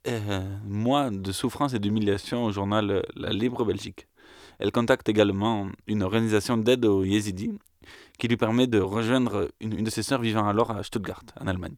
euh, mois de souffrance et d'humiliation au journal La Libre Belgique. Elle contacte également une organisation d'aide aux yézidis qui lui permet de rejoindre une, une de ses sœurs vivant alors à Stuttgart, en